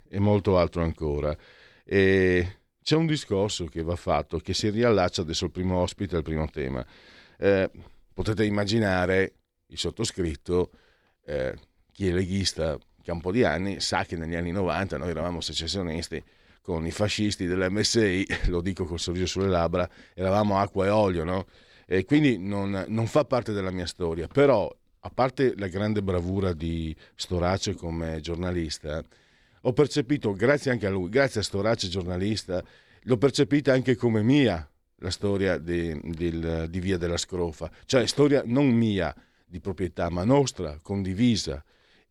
e molto altro ancora e c'è un discorso che va fatto che si riallaccia adesso il primo ospite al primo tema eh, potete immaginare il sottoscritto eh, chi è l'eghista anni, sa che negli anni 90 noi eravamo secessionisti con i fascisti dell'MSI lo dico col sorriso sulle labbra eravamo acqua e olio no e eh, quindi non, non fa parte della mia storia però a parte la grande bravura di Storace come giornalista, ho percepito, grazie anche a lui, grazie a Storace, giornalista, l'ho percepita anche come mia la storia di, di Via della Scrofa, cioè storia non mia di proprietà, ma nostra, condivisa.